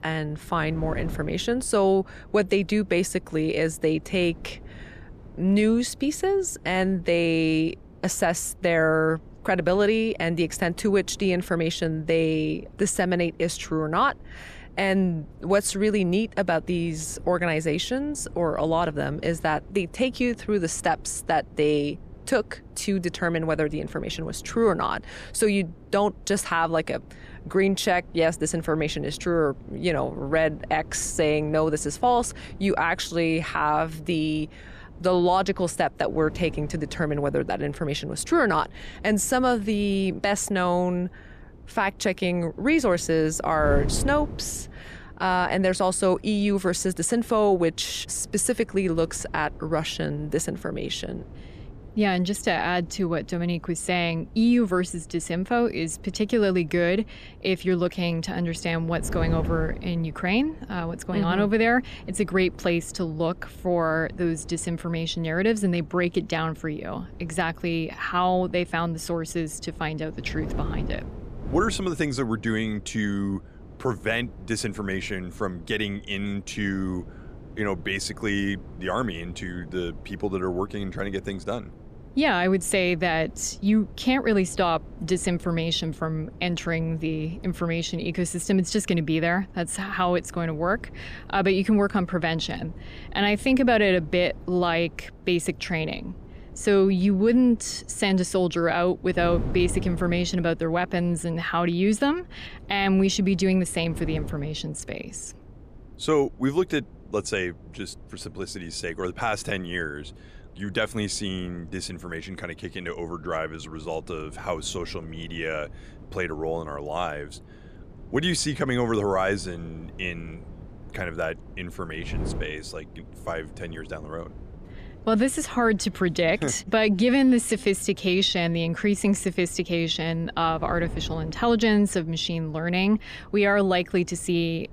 and find more information so what they do basically is they take news pieces and they assess their credibility and the extent to which the information they disseminate is true or not and what's really neat about these organizations or a lot of them is that they take you through the steps that they took to determine whether the information was true or not so you don't just have like a green check yes this information is true or you know red x saying no this is false you actually have the the logical step that we're taking to determine whether that information was true or not and some of the best known fact-checking resources are snopes uh, and there's also eu versus disinfo which specifically looks at russian disinformation yeah. And just to add to what Dominique was saying, EU versus disinfo is particularly good if you're looking to understand what's going over in Ukraine, uh, what's going mm-hmm. on over there. It's a great place to look for those disinformation narratives, and they break it down for you exactly how they found the sources to find out the truth behind it. What are some of the things that we're doing to prevent disinformation from getting into, you know, basically the army, into the people that are working and trying to get things done? Yeah, I would say that you can't really stop disinformation from entering the information ecosystem. It's just going to be there. That's how it's going to work. Uh, but you can work on prevention. And I think about it a bit like basic training. So you wouldn't send a soldier out without basic information about their weapons and how to use them. And we should be doing the same for the information space. So we've looked at, let's say, just for simplicity's sake, over the past 10 years, you've definitely seen disinformation kind of kick into overdrive as a result of how social media played a role in our lives what do you see coming over the horizon in kind of that information space like five ten years down the road well, this is hard to predict, but given the sophistication, the increasing sophistication of artificial intelligence, of machine learning, we are likely to see